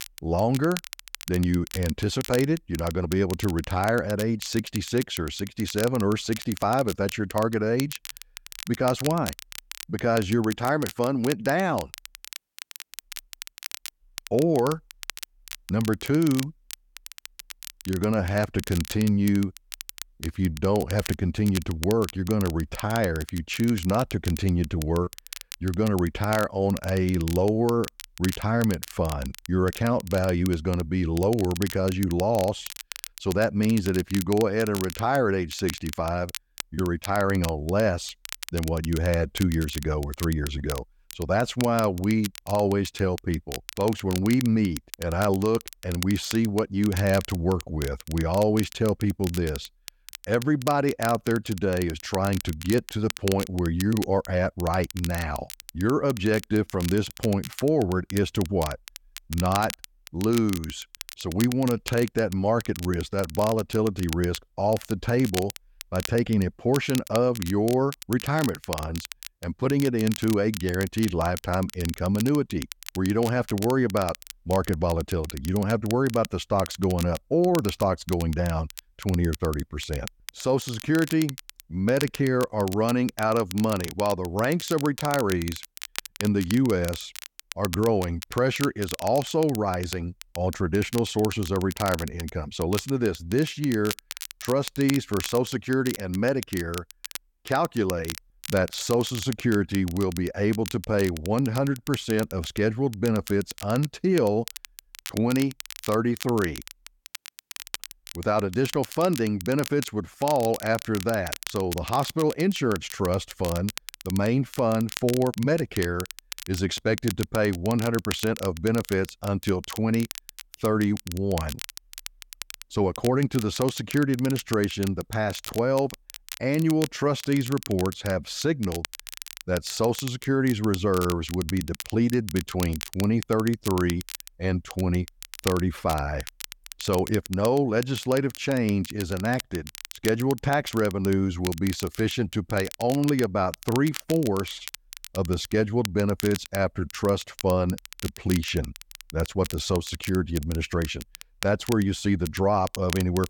longer than you anticipated. You're not going to be able to retire at age 66 or 67 or 65, if that's your target age. Because why? Because your retirement fund went down. Or, number two, you're going to have to continue. If you don't have to continue to work, you're going to retire. If you choose not to continue to work, you're going to retire on a lower retirement fund. Your account value is going to be lower because you lost. So that means that if you go ahead and retire at age 65, you're retiring on less than what you had two years ago or three years ago. So that's why we always tell people. Folks, when we meet and I look and we see what you have to work with, we always tell people this. Everybody out there today is trying to get to the point where you are at right now. Your objective from this point forward is to what? Not lose. So we want to take that market risk, that volatility risk off the table by taking a portion of your retirement funds and putting it into a guaranteed lifetime income annuity where you don't have to worry about market volatility. You don't have to worry about the stocks going up or the stocks going down 20 or 30%. Social Security, Medicare are running out of money. While the ranks of retirees in the U.S. are growing, pressure is also rising on traditional sources of retirement income. So listen to this this year, trustees for Social Security and Medicare calculate. That Social Security will be able to pay 100% of scheduled benefits until 2033. Without additional funding, benefits would fall after that. So, the Hospital Insurance Trust Fund, the main fund for Medicare, is expected to pay 100% of benefits until 2031. So, according to the Social Security Administration, the past 12 Annual trustees' reports have signaled that Social Security's reserves would be depleted between 2033 and 2035. So, if no legislative change is enacted, scheduled tax revenues will be sufficient to pay only about three fourths of the scheduled benefits after trust fund depletion. That's what the Social Security Administration, that's where you see the drop of anywhere